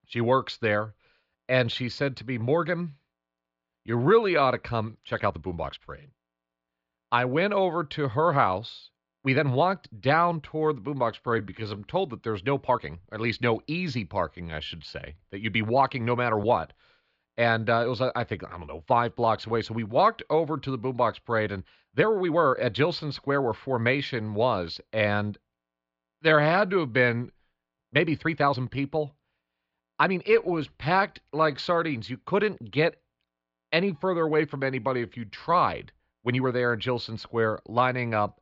She works there, and she said to me, Morgan, you really ought to come check out the Boombox Parade. I went over to her house. We then walked down toward the boombox parade because I'm told that there's no parking, at least no easy parking, I should say, that you'd be walking no matter what. And uh, it was, I think, I don't know, five blocks away. So we walked over to the boombox parade, and there we were at Gilson Square where formation was. And there had to have been maybe 3,000 people. I mean, it was packed like sardines. You couldn't get any further away from anybody if you tried when you were there in Gilson Square lining up.